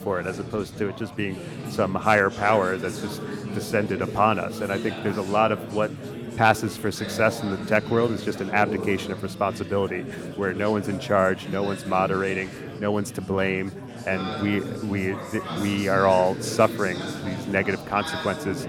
for it as opposed to it just being some higher power that's just descended upon us. And I think there's a lot of what, Passes for success in the tech world is just an abdication of responsibility where no one's in charge, no one's moderating, no one's to blame. And we, we, th- we are all suffering these negative consequences